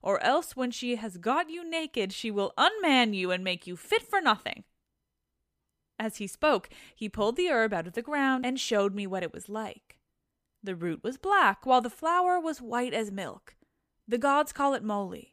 or else when she has got you naked she will unman you and make you fit for nothing. As he spoke, he pulled the herb out of the ground and showed me what it was like. The root was black, while the flower was white as milk. The gods call it moly,